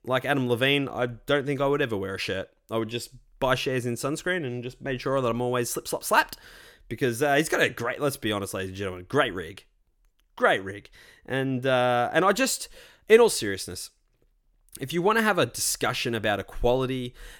like Adam Levine, I don't think I would ever wear a shirt. I would just buy shares in sunscreen and just make sure that I'm always slip-slop-slapped. Because uh, he's got a great, let's be honest, ladies and gentlemen, great rig great rig and uh and I just in all seriousness if you want to have a discussion about equality